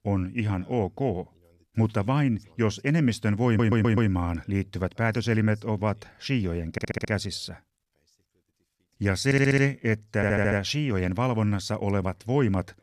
on ihan ok, mutta vain jos enemmistön voimaan liittyvät päätöselimet ovat shiojen käsissä. Ja se, että shiojen valvonnassa olevat voimat